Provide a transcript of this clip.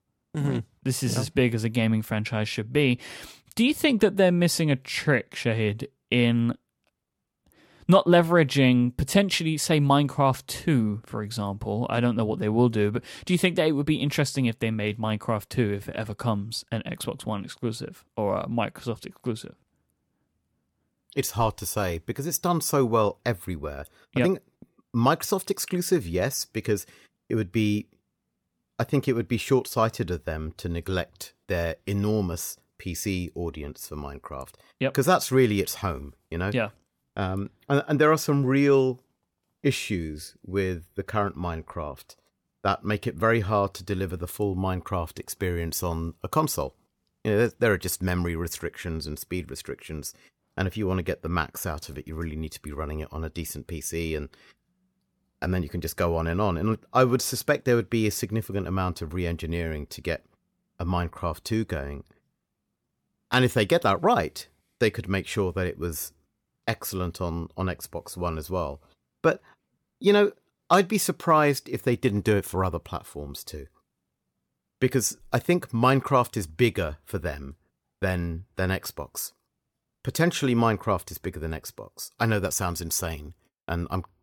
Mm-hmm. This is yep. as big as a gaming franchise should be. Do you think that they're missing a trick, Shahid, in not leveraging potentially say Minecraft two, for example? I don't know what they will do, but do you think that it would be interesting if they made Minecraft two if it ever comes an Xbox One exclusive or a Microsoft exclusive? It's hard to say because it's done so well everywhere. I yep. think Microsoft exclusive, yes, because it would be. I think it would be short-sighted of them to neglect their enormous PC audience for Minecraft because yep. that's really its home, you know. Yeah, um, and, and there are some real issues with the current Minecraft that make it very hard to deliver the full Minecraft experience on a console. You know, there are just memory restrictions and speed restrictions. And if you want to get the max out of it, you really need to be running it on a decent PC and and then you can just go on and on. And I would suspect there would be a significant amount of reengineering to get a Minecraft two going. And if they get that right, they could make sure that it was excellent on, on Xbox One as well. But you know, I'd be surprised if they didn't do it for other platforms too. Because I think Minecraft is bigger for them than, than Xbox. Potentially, Minecraft is bigger than Xbox. I know that sounds insane. And I'm